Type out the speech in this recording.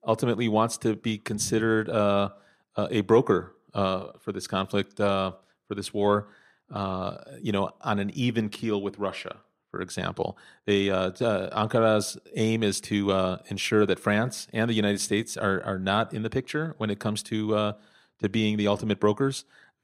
ultimately wants to be considered uh, uh, a broker uh, for this conflict, uh, for this war, uh, you know, on an even keel with Russia, for example. They, uh, uh, Ankara's aim is to uh, ensure that France and the United States are are not in the picture when it comes to uh, to being the ultimate brokers.